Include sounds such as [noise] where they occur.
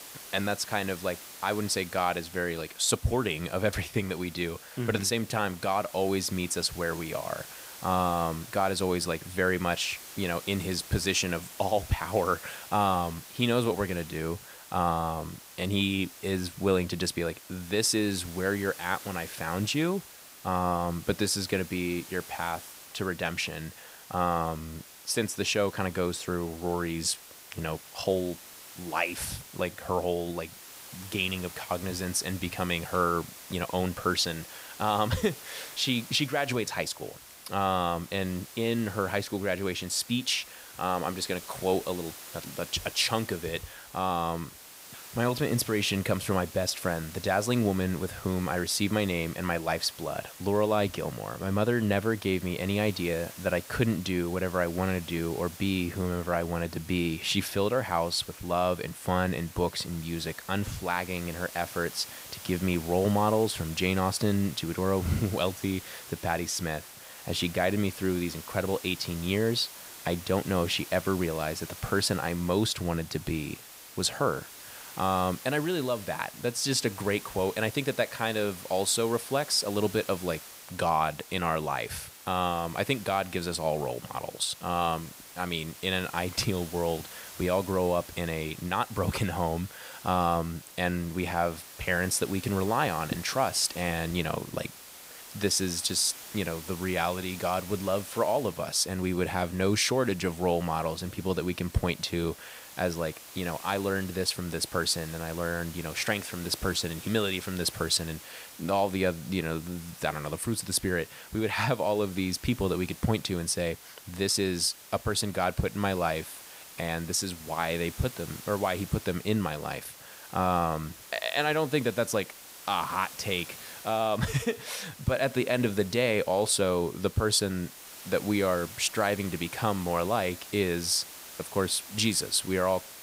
and that's kind of like i wouldn't say god is very like supporting of everything that we do mm-hmm. but at the same time god always meets us where we are um god is always like very much you know in his position of all power um he knows what we're going to do um and he is willing to just be like this is where you're at when i found you um but this is going to be your path to redemption um since the show kind of goes through rory's you know whole Life, like her whole like gaining of cognizance and becoming her, you know, own person. Um, [laughs] she she graduates high school, um, and in her high school graduation speech, um, I'm just gonna quote a little a, a chunk of it. Um, my ultimate inspiration comes from my best friend, the dazzling woman with whom I received my name and my life's blood, Lorelei Gilmore. My mother never gave me any idea that I couldn't do whatever I wanted to do or be whomever I wanted to be. She filled our house with love and fun and books and music, unflagging in her efforts to give me role models from Jane Austen to Adora [laughs] Welty to Patti Smith. As she guided me through these incredible 18 years, I don't know if she ever realized that the person I most wanted to be was her. Um, and I really love that. That's just a great quote. And I think that that kind of also reflects a little bit of like God in our life. Um, I think God gives us all role models. Um, I mean, in an ideal world, we all grow up in a not broken home um, and we have parents that we can rely on and trust and, you know, like this is just you know the reality God would love for all of us and we would have no shortage of role models and people that we can point to as like you know i learned this from this person and i learned you know strength from this person and humility from this person and all the other you know the, i don't know the fruits of the spirit we would have all of these people that we could point to and say this is a person god put in my life and this is why they put them or why he put them in my life um and i don't think that that's like a hot take um, [laughs] but at the end of the day also the person that we are striving to become more like is of course jesus we are all